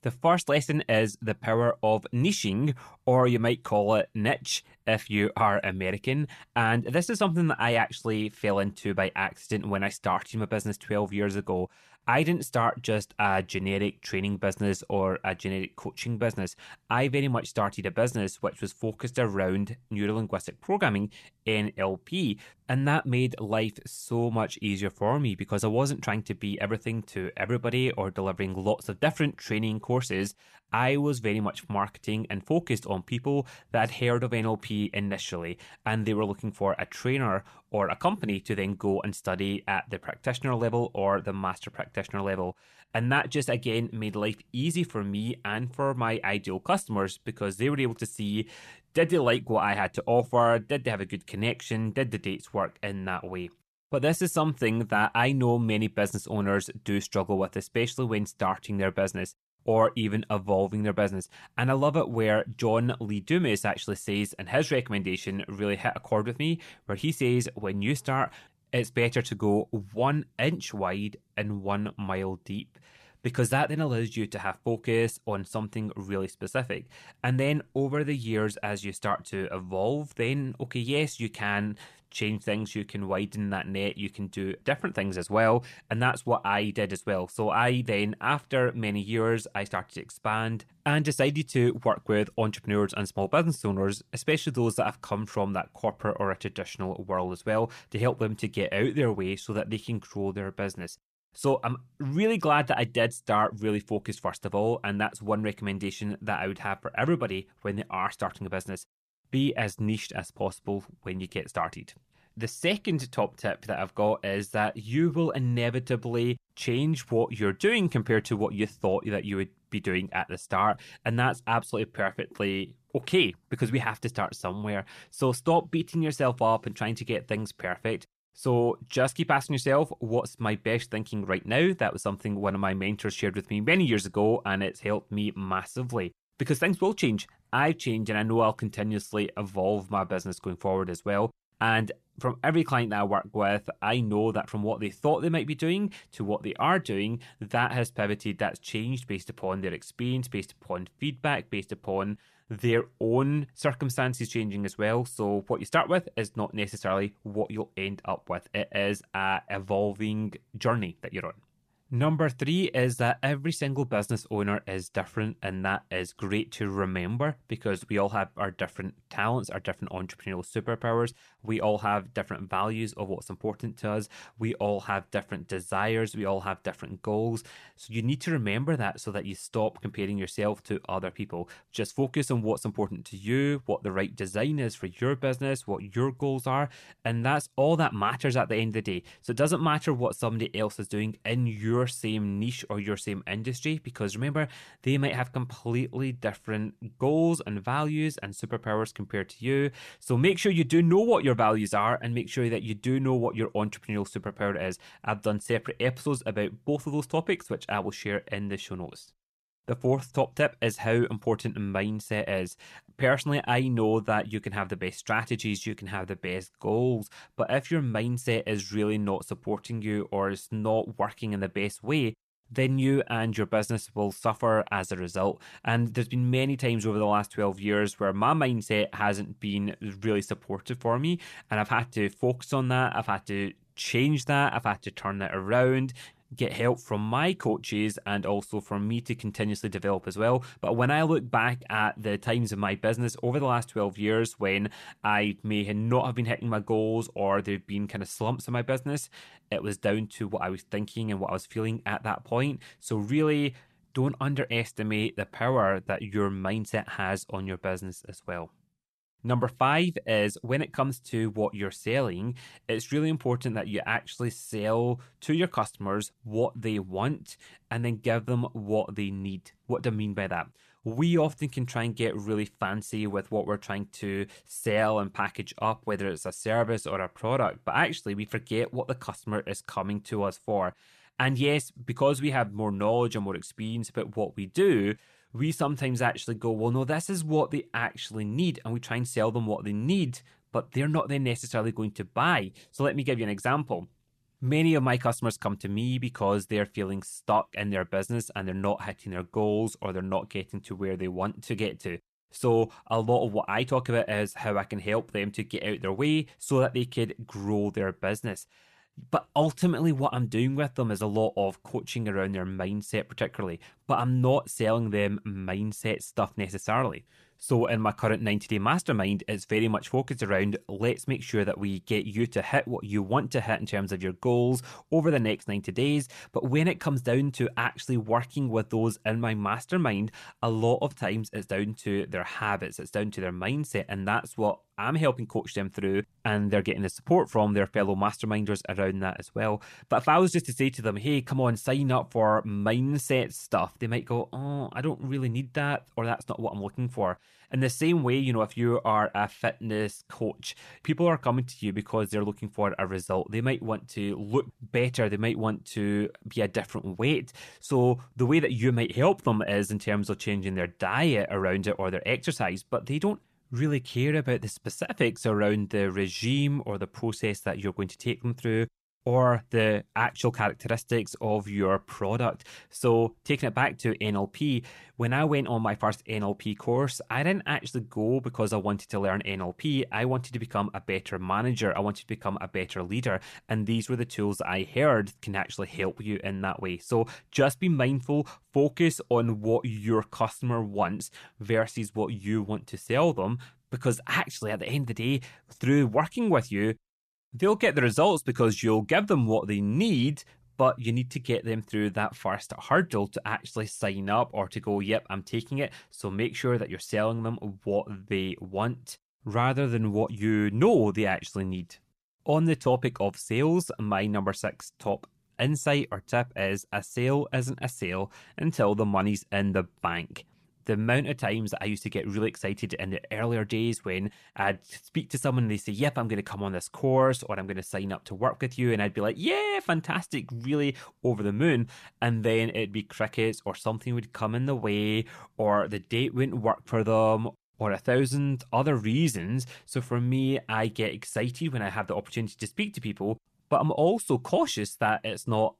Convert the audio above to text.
The first lesson is the power of niching, or you might call it niche. If you are American, and this is something that I actually fell into by accident when I started my business 12 years ago. I didn't start just a generic training business or a generic coaching business. I very much started a business which was focused around neurolinguistic programming, NLP, and that made life so much easier for me because I wasn't trying to be everything to everybody or delivering lots of different training courses. I was very much marketing and focused on people that I'd heard of NLP. Initially, and they were looking for a trainer or a company to then go and study at the practitioner level or the master practitioner level. And that just again made life easy for me and for my ideal customers because they were able to see did they like what I had to offer? Did they have a good connection? Did the dates work in that way? But this is something that I know many business owners do struggle with, especially when starting their business. Or even evolving their business. And I love it where John Lee Dumas actually says, and his recommendation really hit a chord with me, where he says, when you start, it's better to go one inch wide and one mile deep. Because that then allows you to have focus on something really specific and then over the years as you start to evolve, then okay yes, you can change things, you can widen that net, you can do different things as well, and that's what I did as well. So I then after many years, I started to expand and decided to work with entrepreneurs and small business owners, especially those that have come from that corporate or a traditional world as well, to help them to get out their way so that they can grow their business. So, I'm really glad that I did start really focused, first of all. And that's one recommendation that I would have for everybody when they are starting a business be as niche as possible when you get started. The second top tip that I've got is that you will inevitably change what you're doing compared to what you thought that you would be doing at the start. And that's absolutely perfectly okay because we have to start somewhere. So, stop beating yourself up and trying to get things perfect. So, just keep asking yourself, what's my best thinking right now? That was something one of my mentors shared with me many years ago, and it's helped me massively because things will change. I've changed, and I know I'll continuously evolve my business going forward as well. And from every client that I work with, I know that from what they thought they might be doing to what they are doing, that has pivoted, that's changed based upon their experience, based upon feedback, based upon their own circumstances changing as well so what you start with is not necessarily what you'll end up with it is a evolving journey that you're on Number three is that every single business owner is different, and that is great to remember because we all have our different talents, our different entrepreneurial superpowers. We all have different values of what's important to us. We all have different desires. We all have different goals. So, you need to remember that so that you stop comparing yourself to other people. Just focus on what's important to you, what the right design is for your business, what your goals are. And that's all that matters at the end of the day. So, it doesn't matter what somebody else is doing in your your same niche or your same industry because remember, they might have completely different goals and values and superpowers compared to you. So, make sure you do know what your values are and make sure that you do know what your entrepreneurial superpower is. I've done separate episodes about both of those topics, which I will share in the show notes. The fourth top tip is how important a mindset is. Personally, I know that you can have the best strategies, you can have the best goals, but if your mindset is really not supporting you or it's not working in the best way, then you and your business will suffer as a result. And there's been many times over the last 12 years where my mindset hasn't been really supportive for me, and I've had to focus on that, I've had to change that, I've had to turn that around get help from my coaches and also from me to continuously develop as well but when i look back at the times of my business over the last 12 years when i may have not have been hitting my goals or there've been kind of slumps in my business it was down to what i was thinking and what i was feeling at that point so really don't underestimate the power that your mindset has on your business as well Number five is when it comes to what you're selling, it's really important that you actually sell to your customers what they want and then give them what they need. What do I mean by that? We often can try and get really fancy with what we're trying to sell and package up, whether it's a service or a product, but actually we forget what the customer is coming to us for. And yes, because we have more knowledge and more experience about what we do we sometimes actually go well no this is what they actually need and we try and sell them what they need but they're not then necessarily going to buy so let me give you an example many of my customers come to me because they're feeling stuck in their business and they're not hitting their goals or they're not getting to where they want to get to so a lot of what i talk about is how i can help them to get out their way so that they could grow their business But ultimately, what I'm doing with them is a lot of coaching around their mindset, particularly, but I'm not selling them mindset stuff necessarily. So, in my current 90 day mastermind, it's very much focused around let's make sure that we get you to hit what you want to hit in terms of your goals over the next 90 days. But when it comes down to actually working with those in my mastermind, a lot of times it's down to their habits, it's down to their mindset. And that's what I'm helping coach them through. And they're getting the support from their fellow masterminders around that as well. But if I was just to say to them, hey, come on, sign up for mindset stuff, they might go, oh, I don't really need that, or that's not what I'm looking for. In the same way, you know, if you are a fitness coach, people are coming to you because they're looking for a result. They might want to look better. They might want to be a different weight. So, the way that you might help them is in terms of changing their diet around it or their exercise, but they don't really care about the specifics around the regime or the process that you're going to take them through. Or the actual characteristics of your product. So taking it back to NLP, when I went on my first NLP course, I didn't actually go because I wanted to learn NLP. I wanted to become a better manager. I wanted to become a better leader. And these were the tools I heard can actually help you in that way. So just be mindful, focus on what your customer wants versus what you want to sell them. Because actually, at the end of the day, through working with you, They'll get the results because you'll give them what they need, but you need to get them through that first hurdle to actually sign up or to go, yep, I'm taking it. So make sure that you're selling them what they want rather than what you know they actually need. On the topic of sales, my number six top insight or tip is a sale isn't a sale until the money's in the bank. The amount of times I used to get really excited in the earlier days when I'd speak to someone, they say, "Yep, I'm going to come on this course, or I'm going to sign up to work with you," and I'd be like, "Yeah, fantastic! Really over the moon!" And then it'd be crickets, or something would come in the way, or the date wouldn't work for them, or a thousand other reasons. So for me, I get excited when I have the opportunity to speak to people. But I'm also cautious that it's not